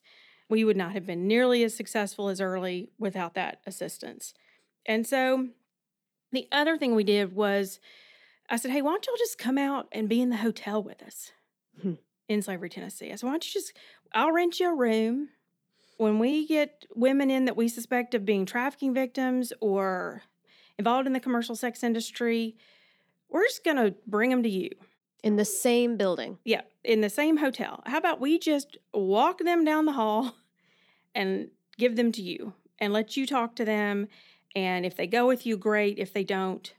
we would not have been nearly as successful as early without that assistance and so the other thing we did was I said, hey, why don't you all just come out and be in the hotel with us in Slavery, Tennessee? I said, why don't you just, I'll rent you a room. When we get women in that we suspect of being trafficking victims or involved in the commercial sex industry, we're just going to bring them to you. In the same building. Yeah, in the same hotel. How about we just walk them down the hall and give them to you and let you talk to them? And if they go with you, great. If they don't,